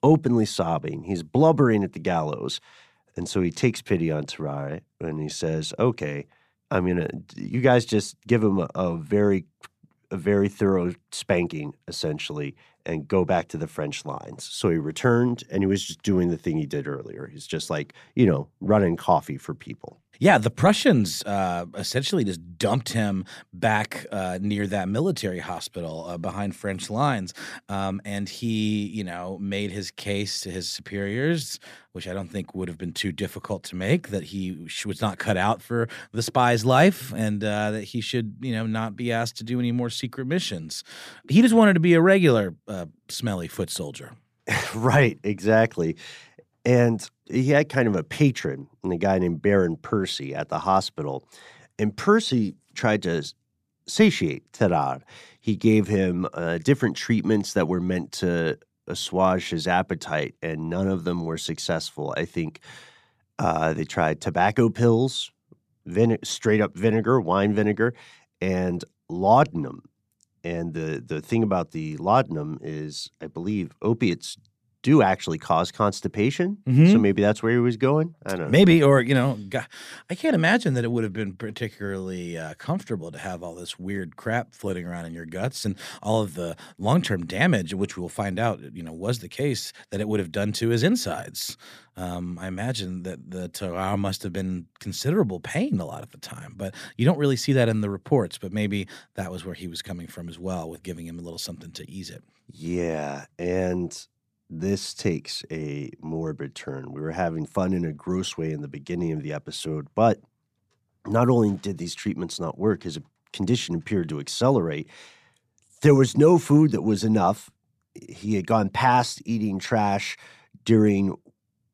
openly sobbing. He's blubbering at the gallows. And so he takes pity on Tarai and he says, Okay, I'm going to, you guys just give him a, a very, a very thorough spanking, essentially. And go back to the French lines. So he returned and he was just doing the thing he did earlier. He's just like, you know, running coffee for people yeah the prussians uh, essentially just dumped him back uh, near that military hospital uh, behind french lines um, and he you know made his case to his superiors which i don't think would have been too difficult to make that he was not cut out for the spy's life and uh, that he should you know not be asked to do any more secret missions he just wanted to be a regular uh, smelly foot soldier right exactly and he had kind of a patron and a guy named baron percy at the hospital and percy tried to satiate Terrar. he gave him uh, different treatments that were meant to assuage his appetite and none of them were successful i think uh, they tried tobacco pills vin- straight up vinegar wine vinegar and laudanum and the, the thing about the laudanum is i believe opiates do actually cause constipation. Mm-hmm. So maybe that's where he was going. I don't maybe, know. Maybe, or, you know, I can't imagine that it would have been particularly uh, comfortable to have all this weird crap floating around in your guts and all of the long-term damage, which we'll find out, you know, was the case, that it would have done to his insides. Um, I imagine that the Torah must have been considerable pain a lot of the time. But you don't really see that in the reports. But maybe that was where he was coming from as well with giving him a little something to ease it. Yeah, and... This takes a morbid turn. We were having fun in a gross way in the beginning of the episode, but not only did these treatments not work, his condition appeared to accelerate. There was no food that was enough. He had gone past eating trash during